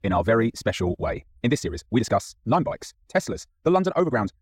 in our very special way. In this series, we discuss line bikes, Teslas, the London Overground,